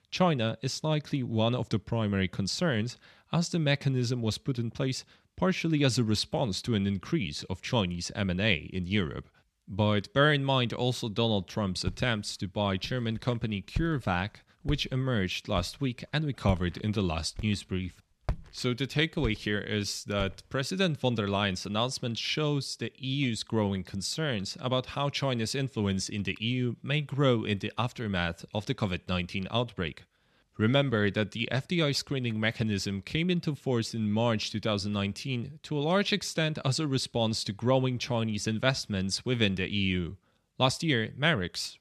China is likely one of the primary concerns, as the mechanism was put in place partially as a response to an increase of Chinese M&A in Europe. But bear in mind also Donald Trump's attempts to buy German company Curevac. Which emerged last week and we covered in the last news brief. So, the takeaway here is that President von der Leyen's announcement shows the EU's growing concerns about how China's influence in the EU may grow in the aftermath of the COVID 19 outbreak. Remember that the FDI screening mechanism came into force in March 2019 to a large extent as a response to growing Chinese investments within the EU last year merix